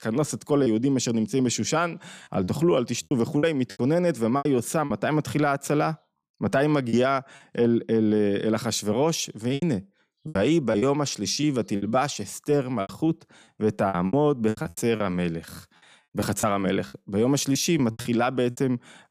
כנוס את כל היהודים אשר נמצאים בשושן אל תאכלו אל תשתו וכולי מתכוננת ומה היא עושה מתי מתחילה הצלה מתי מגיעה אל אחשורוש והנה ויהי ביום השלישי ותלבש אסתר מלכות ותעמוד בחצר המלך בחצר המלך, ביום השלישי מתחילה בעצם